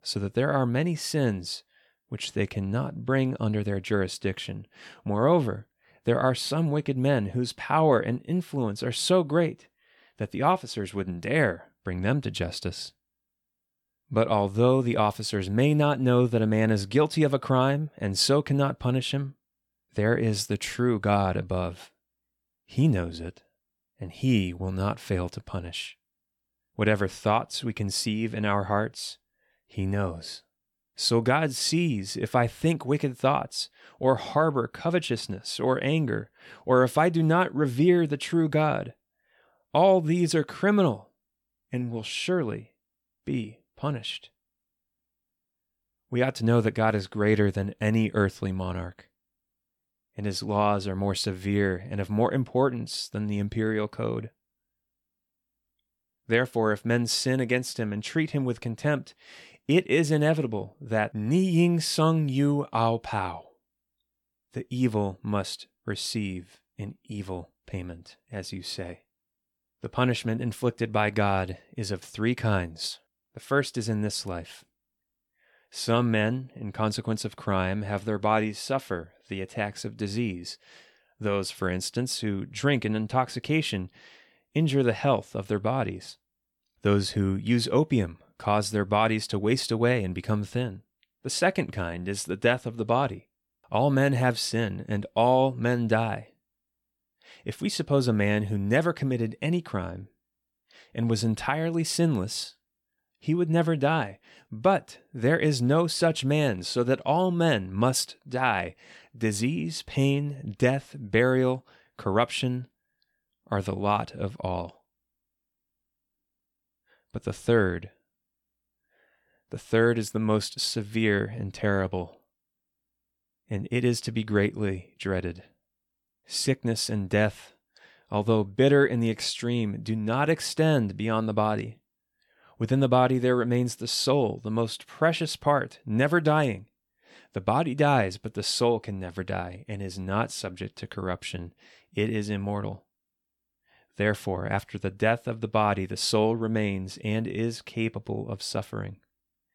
so that there are many sins. Which they cannot bring under their jurisdiction. Moreover, there are some wicked men whose power and influence are so great that the officers wouldn't dare bring them to justice. But although the officers may not know that a man is guilty of a crime and so cannot punish him, there is the true God above. He knows it, and He will not fail to punish. Whatever thoughts we conceive in our hearts, He knows. So God sees if I think wicked thoughts, or harbor covetousness, or anger, or if I do not revere the true God, all these are criminal and will surely be punished. We ought to know that God is greater than any earthly monarch, and his laws are more severe and of more importance than the imperial code. Therefore, if men sin against him and treat him with contempt, it is inevitable that ni ying sung yu ao pao the evil must receive an evil payment as you say the punishment inflicted by god is of three kinds the first is in this life some men in consequence of crime have their bodies suffer the attacks of disease those for instance who drink in intoxication injure the health of their bodies those who use opium Cause their bodies to waste away and become thin. The second kind is the death of the body. All men have sin and all men die. If we suppose a man who never committed any crime and was entirely sinless, he would never die. But there is no such man, so that all men must die. Disease, pain, death, burial, corruption are the lot of all. But the third, the third is the most severe and terrible, and it is to be greatly dreaded. Sickness and death, although bitter in the extreme, do not extend beyond the body. Within the body there remains the soul, the most precious part, never dying. The body dies, but the soul can never die and is not subject to corruption. It is immortal. Therefore, after the death of the body, the soul remains and is capable of suffering.